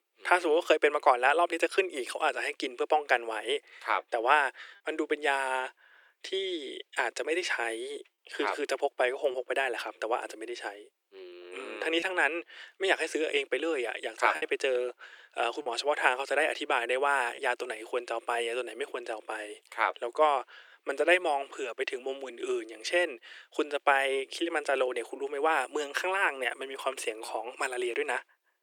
ถ้าสมมติว่าเคยเป็นมาก่อนแล้วรอบนี้จะขึ้นอีกเขาอาจจะให้กินเพื่อป้องกันไว้ครับแต่ว่ามันดูเป็นยาที่อาจจะไม่ได้ใช้คือค,คือจะพกไปก็คงพกไปได้แหละครับแต่ว่าอาจจะไม่ได้ใช้ mm-hmm. ทั้งนี้ทั้งนั้นไม่อยากให้ซื้อเองไปเลยออยากจะให้ไปเจอ,อคุณหมอเฉพาะทางเขาจะได้อธิบายได้ว่ายาตัวไหนควรจะเอาไปยาตัวไหนไม่ควรจะเอาไปแล้วก็มันจะได้มองเผื่อไปถึงมุมอื่นๆอย่างเช่นคุณจะไปคลีมมนจาโรเนี่ยคุณรู้ไหมว่าเมืองข้างล่างเนี่ยมันมีความเสี่ยงของมาลาเรียด้วยนะ